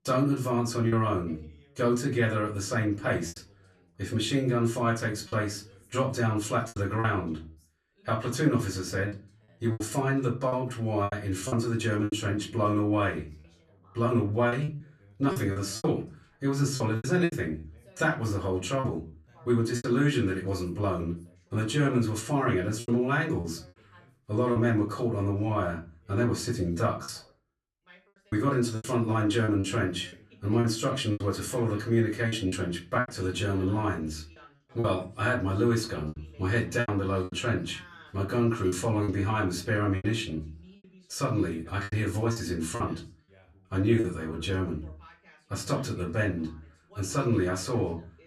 don't advance on your own. Go together at the same pace. If machine gun fire takes place, drop down flat to the ground. Our platoon officer said, You will find the barbed wire in front of the German trench blown away. Blown away? Nothing of the sort. It was as solid as anything. That was the whole trouble. We were disillusioned that it wasn't blown, and the Germans were firing at us from all angles. A lot of men were caught on the wire, and they were sitting ducks. We got into the frontline German trench, and my instructions were to follow the communication trench back to the German lines. Well, I had my Lewis gun, my head down below the trench, my gun crew following behind with spare ammunition. Suddenly, I could hear voices in front. I knew that they were German. I stopped at the bend, and suddenly I saw,